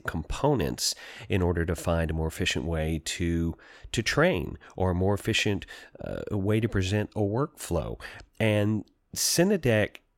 components in order to find a more efficient way to, to train or a more efficient uh, way to present a workflow and synadec